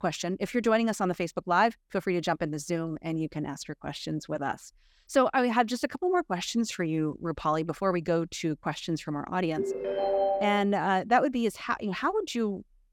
question if you're joining us on the facebook live feel free to jump in the zoom and you can ask your questions with us so i have just a couple more questions for you rupali before we go to questions from our audience and uh, that would be is how you know, how would you